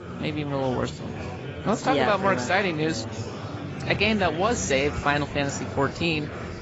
maybe even a little worse than we thought. Let's talk yeah, about more much. exciting news. A game that was saved Final Fantasy fourteen